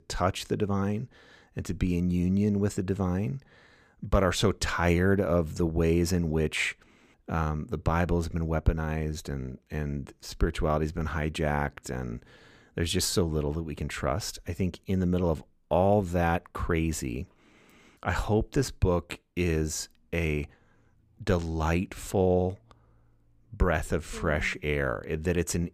touch the divine and to be in union with the divine, but are so tired of the ways in which. Um, the Bible has been weaponized and, and spirituality has been hijacked, and there's just so little that we can trust. I think, in the middle of all that crazy, I hope this book is a delightful breath of fresh air, that it's an